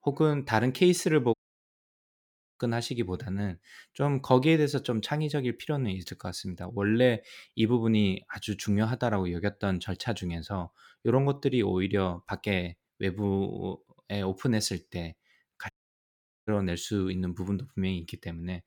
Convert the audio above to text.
혹은 다른 케이스를 보고 접근하시기보다는 좀 거기에 대해서 좀 창의적일 필요는 있을 것 같습니다. 원래 이 부분이 아주 중요하다고 여겼던 절차 중에서 이런 것들이 오히려 밖에 외부에 오픈했을 때 가치를 만들어낼 수 있는 부분도 분명히 있기 때문에